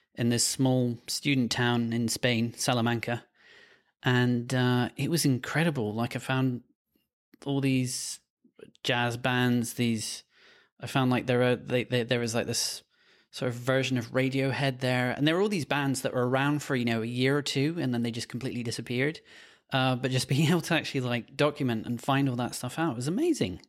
in this small student town in spain salamanca and uh, it was incredible like i found all these Jazz bands, these. I found like there are they, they, there was like this sort of version of Radiohead there. And there were all these bands that were around for, you know, a year or two and then they just completely disappeared. uh But just being able to actually like document and find all that stuff out was amazing.